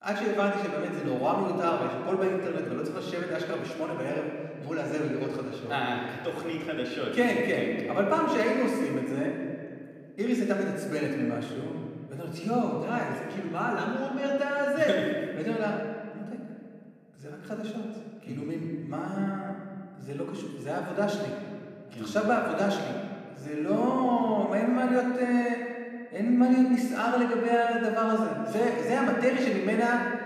עד שהבנתי שבאמת זה נורא מיותר, ויש הכל באינטרנט, ולא צריך לשבת אשכרה בשמונה בערב מול הזה ולראות חדשות. התוכנית חדשות. כן, כן, כן, כן, אבל פעם שהיינו עושים את זה, איריס הייתה מתעצבנת ממשהו, והייתה אומרת, יואו, די, זה כאילו, מה, למה הוא אומר את הזה? והייתי אומר לה, מותק, זה רק חדשות. כאילו, מין, מה... זה לא קשור, זה העבודה שלי. כן. את עכשיו בעבודה שלי. זה לא... אין מה להיות... אה, אין מה להיות נסער לגבי הדבר הזה. זה, זה המטריה שממנה